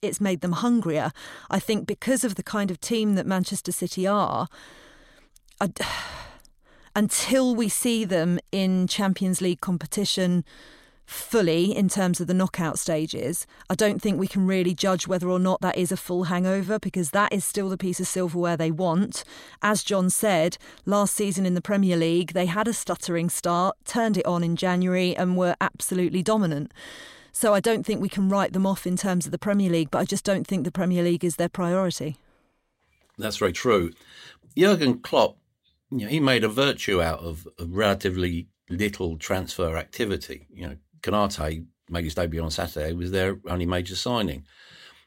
it's made them hungrier i think because of the kind of team that manchester city are I'd, until we see them in champions league competition Fully in terms of the knockout stages, I don't think we can really judge whether or not that is a full hangover because that is still the piece of silverware they want. As John said last season in the Premier League, they had a stuttering start, turned it on in January, and were absolutely dominant. So I don't think we can write them off in terms of the Premier League, but I just don't think the Premier League is their priority. That's very true. Jurgen Klopp, you know, he made a virtue out of a relatively little transfer activity. You know. Canarte made his debut on Saturday. Was their only major signing?